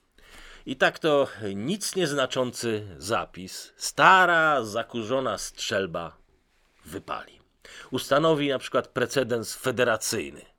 I tak to nic nieznaczący zapis, stara, zakurzona strzelba wypali. Ustanowi na przykład precedens federacyjny.